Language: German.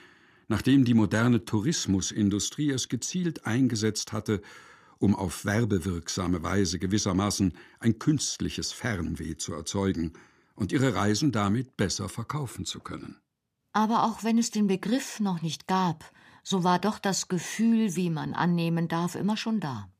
nachdem die moderne Tourismusindustrie es gezielt eingesetzt hatte, um auf werbewirksame Weise gewissermaßen ein künstliches Fernweh zu erzeugen und ihre Reisen damit besser verkaufen zu können. Aber auch wenn es den Begriff noch nicht gab, so war doch das Gefühl, wie man annehmen darf, immer schon da,